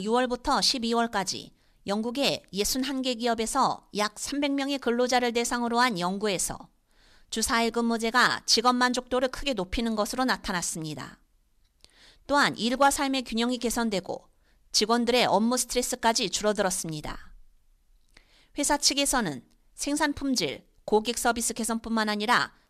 6월부터 12월까지 영국의 61개 기업에서 약 300명의 근로자를 대상으로 한 연구에서 주 4일 근무제가 직업 만족도를 크게 높이는 것으로 나타났습니다. 또한 일과 삶의 균형이 개선되고 직원들의 업무 스트레스까지 줄어들었습니다. 회사 측에서는 생산품질, 고객 서비스 개선뿐만 아니라